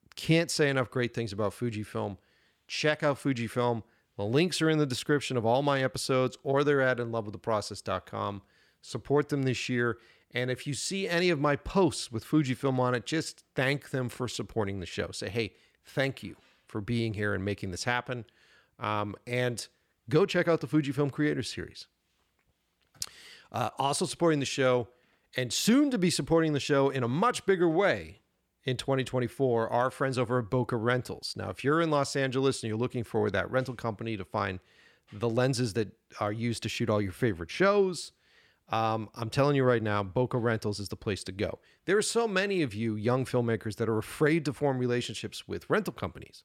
Can't say enough great things about Fujifilm. Check out Fujifilm. The links are in the description of all my episodes, or they're at inlovewiththeprocess.com. Support them this year, and if you see any of my posts with Fujifilm on it, just thank them for supporting the show. Say hey, thank you for being here and making this happen, um, and go check out the Fujifilm Creator Series. Uh, also supporting the show, and soon to be supporting the show in a much bigger way. In 2024, our friends over at Boca Rentals. Now, if you're in Los Angeles and you're looking for that rental company to find the lenses that are used to shoot all your favorite shows, um, I'm telling you right now, Boca Rentals is the place to go. There are so many of you young filmmakers that are afraid to form relationships with rental companies,